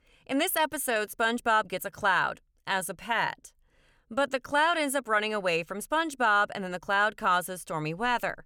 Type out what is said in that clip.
In this episode, SpongeBob gets a cloud as a pet. But the cloud ends up running away from SpongeBob, and then the cloud causes stormy weather.